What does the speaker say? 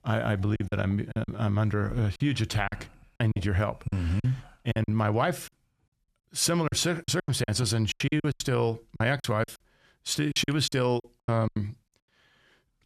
I, I believe that I'm, I'm under a huge attack. I need your help, mm-hmm. and my wife, similar cir- circumstances, and she was still my ex-wife. St- she was still um,